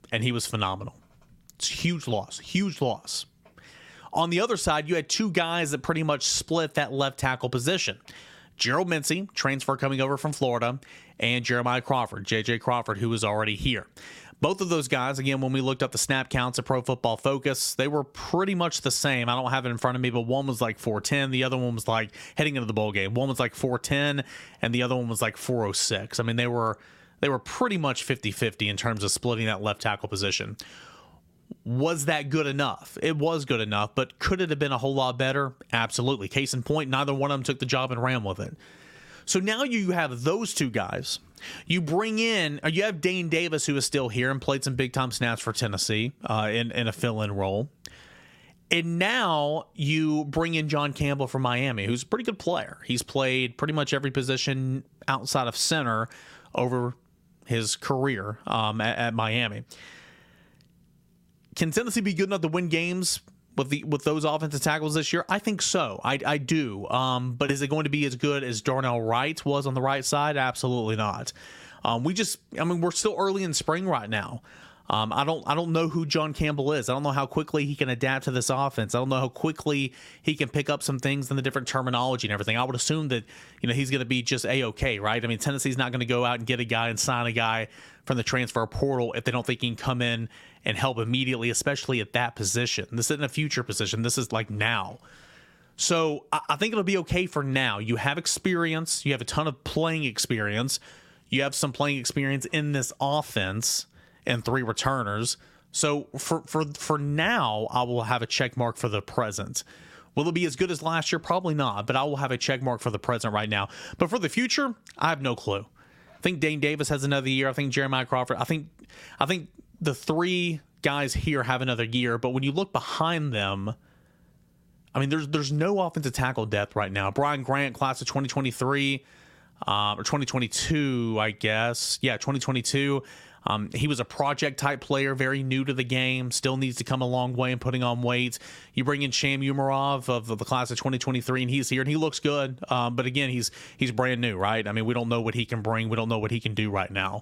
and he was phenomenal. It's a huge loss. Huge loss. On the other side, you had two guys that pretty much split that left tackle position: Gerald mincy transfer coming over from Florida and jeremiah crawford jj crawford who was already here both of those guys again when we looked up the snap counts at pro football focus they were pretty much the same i don't have it in front of me but one was like 410 the other one was like heading into the bowl game one was like 410 and the other one was like 406 i mean they were they were pretty much 50-50 in terms of splitting that left tackle position was that good enough it was good enough but could it have been a whole lot better absolutely case in point neither one of them took the job and ran with it so now you have those two guys. You bring in, or you have Dane Davis, who is still here and played some big time snaps for Tennessee uh, in, in a fill in role. And now you bring in John Campbell from Miami, who's a pretty good player. He's played pretty much every position outside of center over his career um, at, at Miami. Can Tennessee be good enough to win games? With, the, with those offensive tackles this year, I think so, I, I do. Um, but is it going to be as good as Darnell Wright was on the right side? Absolutely not. Um, we just, I mean, we're still early in spring right now. Um, I don't I don't know who John Campbell is. I don't know how quickly he can adapt to this offense. I don't know how quickly he can pick up some things and the different terminology and everything. I would assume that you know he's going to be just a okay, right? I mean, Tennessee's not going to go out and get a guy and sign a guy from the transfer portal if they don't think he can come in. And help immediately, especially at that position. This isn't a future position. This is like now. So I think it'll be okay for now. You have experience. You have a ton of playing experience. You have some playing experience in this offense and three returners. So for, for, for now, I will have a check mark for the present. Will it be as good as last year? Probably not, but I will have a check mark for the present right now. But for the future, I have no clue. I think Dane Davis has another year. I think Jeremiah Crawford, I think, I think the three guys here have another year, but when you look behind them, I mean, there's there's no offensive tackle depth right now. Brian Grant, class of 2023 uh, or 2022, I guess, yeah, 2022. Um, he was a project type player, very new to the game, still needs to come a long way in putting on weight. You bring in Sham Yumarov of the class of 2023, and he's here and he looks good, um, but again, he's he's brand new, right? I mean, we don't know what he can bring, we don't know what he can do right now.